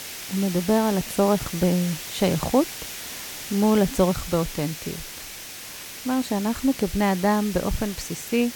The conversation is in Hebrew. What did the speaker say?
הוא מדבר על הצורך בשייכות מול הצורך באותנטיות. הוא אומר שאנחנו כבני אדם, באופן בסיסי,